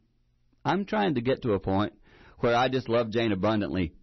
I'm trying to get to a point where I just love Jane abundantly,